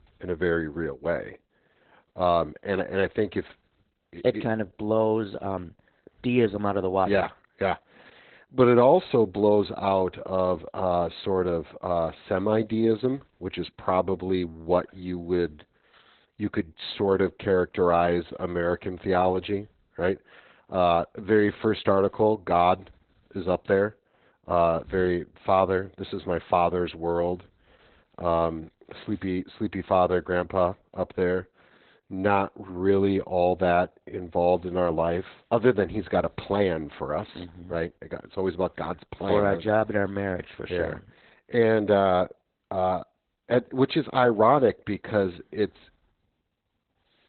in a very real way um and and i think if it, it kind of blows um deism out of the water yeah yeah but it also blows out of uh, sort of uh, semi-deism which is probably what you would you could sort of characterize american theology right uh very first article god is up there uh very father this is my father's world um sleepy sleepy father grandpa up there not really, all that involved in our life, other than he's got a plan for us, mm-hmm. right? It's always about God's plan for our job and in our marriage, for yeah. sure. And uh, uh, at, which is ironic because it's